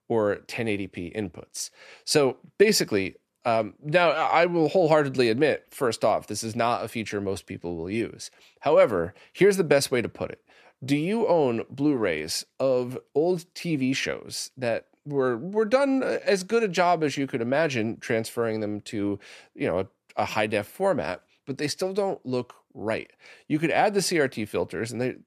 or 1080p inputs. So basically, um, now I will wholeheartedly admit, first off, this is not a feature most people will use. However, here's the best way to put it. Do you own Blu-rays of old TV shows that were, were done as good a job as you could imagine transferring them to, you know, a, a high def format, but they still don't look Right. You could add the CRT filters, and they